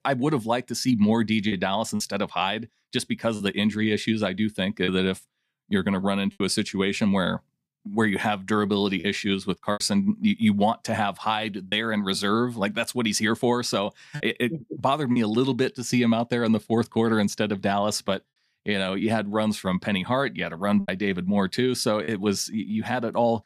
I would have liked to see more DJ Dallas instead of Hyde just because of the injury issues. I do think that if you're going to run into a situation where, where you have durability issues with Carson, you, you want to have Hyde there in reserve. Like that's what he's here for. So it, it bothered me a little bit to see him out there in the fourth quarter instead of Dallas. But, you know, you had runs from Penny Hart. You had a run by David Moore, too. So it was, you had it all.